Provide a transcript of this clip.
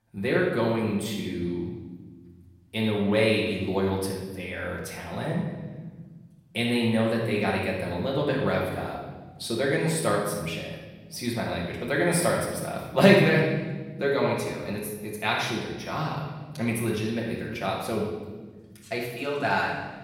they're going to in a way be loyal to their talent and they know that they got to get them a little bit revved up. So they're gonna start some shit. Excuse my language, but they're going to start some stuff. Like they they're going to and it's it's actually their job. I mean, it's legitimately their job. So I feel that